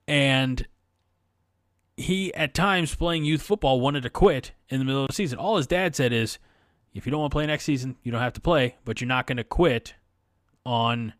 And he at times playing youth football wanted to quit in the middle of the season. All his dad said is if you don't want to play next season, you don't have to play, but you're not going to quit on.